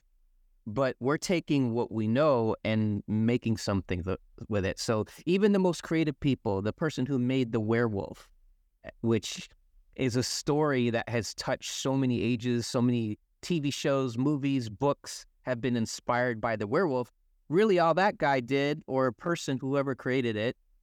but we're taking what we know and making something th- with it. So, even the most creative people, the person who made The Werewolf, which is a story that has touched so many ages, so many TV shows, movies, books have been inspired by The Werewolf. Really, all that guy did, or a person, whoever created it,